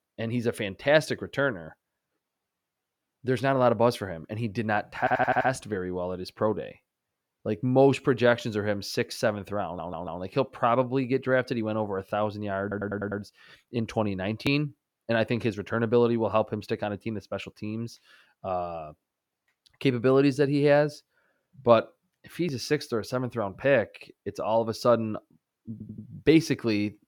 and he's a fantastic returner, there's not a lot of buzz for him. And he did not test very well at his pro day. Like most projections are him sixth, seventh round. Like he'll probably get drafted. He went over a thousand yards in twenty nineteen. And I think his return ability will help him stick on a team, the special teams, uh, capabilities that he has. But if he's a sixth or a seventh round pick, it's all of a sudden basically